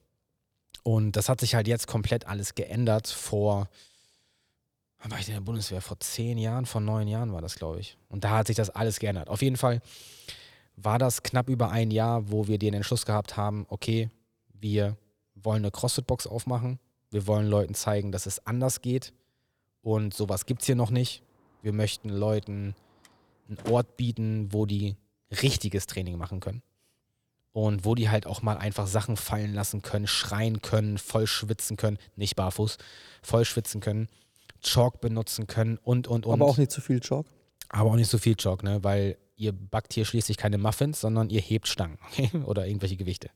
Und das hat sich halt jetzt komplett alles geändert vor, wann war ich denn in der Bundeswehr? Vor zehn Jahren, vor neun Jahren war das, glaube ich. Und da hat sich das alles geändert. Auf jeden Fall war das knapp über ein Jahr, wo wir den Entschluss gehabt haben, okay, wir wollen eine Crossfit-Box aufmachen. Wir wollen Leuten zeigen, dass es anders geht. Und sowas gibt es hier noch nicht. Wir möchten Leuten einen Ort bieten, wo die richtiges Training machen können und wo die halt auch mal einfach Sachen fallen lassen können, schreien können, voll schwitzen können, nicht barfuß, voll schwitzen können, chalk benutzen können und und und aber auch nicht zu viel chalk, aber auch nicht zu so viel chalk, ne, weil ihr backt hier schließlich keine Muffins, sondern ihr hebt Stangen okay? oder irgendwelche Gewichte.